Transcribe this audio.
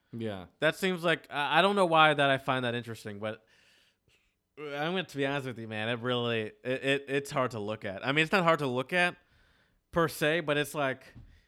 Yeah. That seems like – I don't know why that I find that interesting, but I'm mean, going to be honest with you, man. It really it, – it, it's hard to look at. I mean, it's not hard to look at per se, but it's like